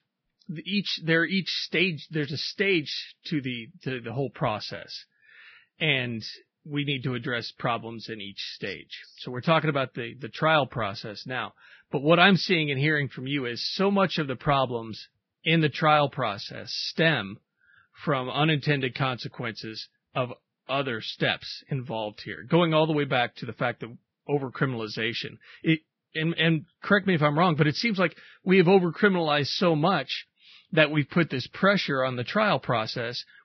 each there each stage there's a stage to the the the whole process. And we need to address problems in each stage. So we're talking about the the trial process now. But what I'm seeing and hearing from you is so much of the problems in the trial process stem from unintended consequences of other steps involved here going all the way back to the fact that overcriminalization it and and correct me if i'm wrong but it seems like we have overcriminalized so much that we've put this pressure on the trial process